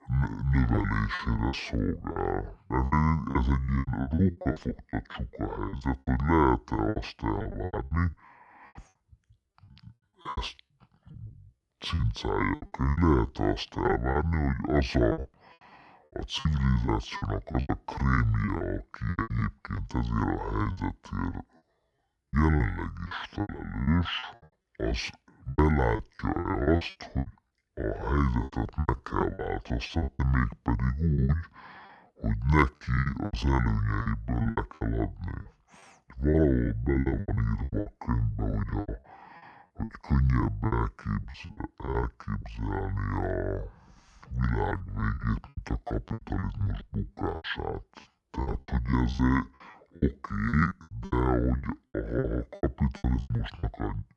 növelésére szolgál. ez egy, ez egy ilyen rókafogta a helyzet, hogy lehet-e azt elvárni, ezt cincálja a könyv, lehet azt elvárni, hogy az a, a civilizációnak az a krémia, aki egyébként ezért a helyzetért jelenleg is felelős, az belátja-e azt, hogy a helyzetet meg kell változtatni, mégpedig úgy, hogy neki az előnyeiből le kell adni. Valahol bele van írva a könyvbe, hogy, a, hogy könnyebb elképz, elképzelni a világ végét, mint a kapitalizmus bukását. Tehát, hogy ez oké, okay, de hogy a, ha a kapitalizmusnak a